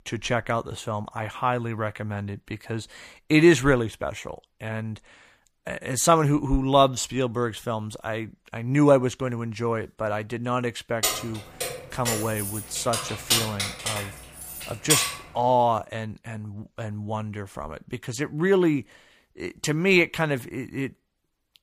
to check out this film, I highly recommend it because it is really special. And as someone who who loves Spielberg's films, I, I knew I was going to enjoy it, but I did not expect to come away with such a feeling of of just awe and and, and wonder from it because it really, it, to me, it kind of it